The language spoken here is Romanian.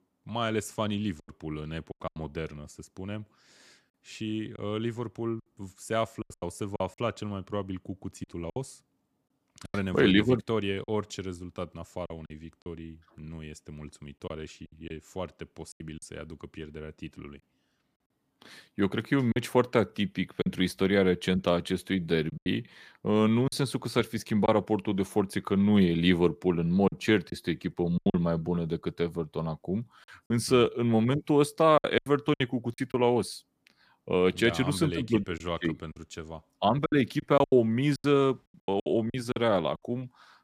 mai ales fanii Liverpool în epoca modernă, să spunem. Și uh, Liverpool se află sau se va afla cel mai probabil cu cuțitul la os. Are nevoie păi de Liverpool? victorie, orice rezultat în afara unei victorii nu este mulțumitoare și e foarte posibil să-i aducă pierderea titlului. Eu cred că e un match foarte atipic pentru istoria recentă a acestui derby, nu în sensul că s-ar fi schimbat raportul de forțe, că nu e Liverpool, în mod cert este o echipă mult mai bună decât Everton acum, însă în momentul ăsta Everton e cu cuțitul la os. Ceea da, ce nu ambele sunt echipe într-o... joacă cei... pentru ceva. Ambele echipe au o miză, o miză reală. Acum,